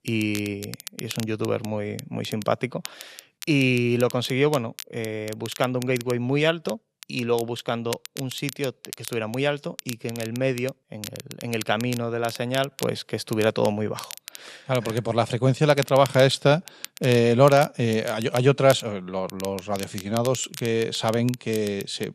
y, y es un youtuber muy, muy simpático. Y lo consiguió, bueno, eh, buscando un gateway muy alto y luego buscando un sitio que estuviera muy alto y que en el medio, en el, en el camino de la señal, pues que estuviera todo muy bajo. Claro, porque por la frecuencia en la que trabaja esta, eh, lora, eh, hay, hay otras. Lo, los radioaficionados que saben que se,